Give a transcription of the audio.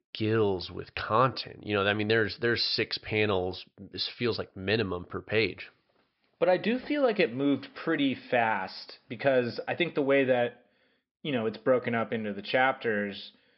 gills with content. You know, I mean, there's there's six panels. This feels like minimum per page. But I do feel like it moved pretty fast because I think the way that you know it's broken up into the chapters